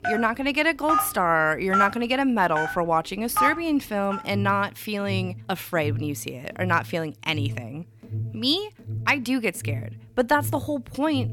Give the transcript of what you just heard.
you're not gonna get a gold star, you're not gonna get a medal for watching a Serbian film and not feeling afraid when you see it or not feeling anything. Me? I do get scared, but that's the whole point